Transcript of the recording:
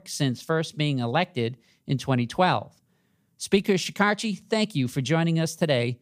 since first being elected in 2012. Speaker Shikarchi, thank you for joining us today